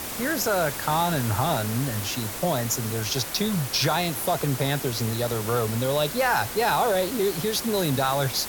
here's a con and Hun," and she points, and there's just two giant fucking panthers in the other room, and they're like, "Yeah, yeah, all right, here, here's the million dollars."